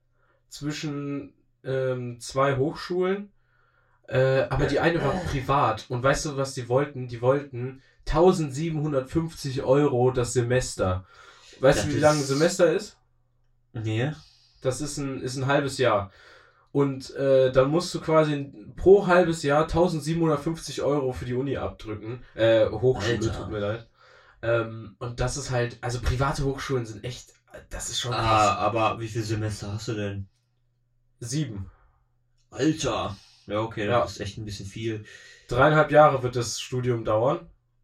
zwischen ähm, zwei Hochschulen, äh, aber die eine war privat und weißt du, was die wollten? Die wollten 1750 Euro das Semester. Weißt das du, wie lang ein Semester ist? Nee. Das ist ein, ist ein halbes Jahr. Und äh, dann musst du quasi pro halbes Jahr 1750 Euro für die Uni abdrücken. Äh, Hochschule, Alter. tut mir leid. Ähm, und das ist halt, also private Hochschulen sind echt, das ist schon. Krass. Ah, aber wie viele Semester hast du denn? Sieben. Alter! Ja, okay, das ja. ist echt ein bisschen viel. Dreieinhalb Jahre wird das Studium dauern.